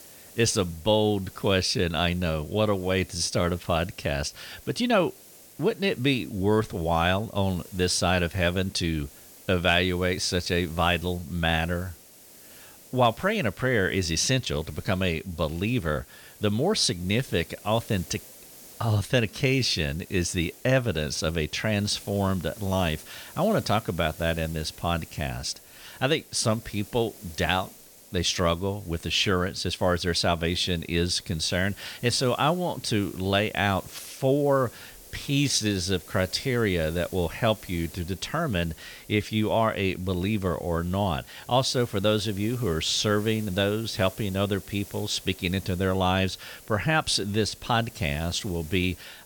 It's a bold question, I know. What a way to start a podcast. But you know, wouldn't it be worthwhile on this side of heaven to evaluate such a vital matter? While praying a prayer is essential to become a believer, the more significant authentication, Authentication is the evidence of a transformed life. I want to talk about that in this podcast. I think some people doubt, they struggle with assurance as far as their salvation is concerned. And so I want to lay out four. Pieces of criteria that will help you to determine if you are a believer or not. Also, for those of you who are serving those, helping other people, speaking into their lives, perhaps this podcast will be